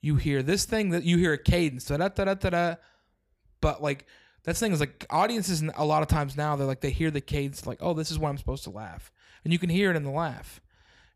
you hear this thing that you hear a cadence da-da-da-da-da-da, but like that's thing is like audiences a lot of times now they're like they hear the cadence like, oh, this is why I'm supposed to laugh. And you can hear it in the laugh.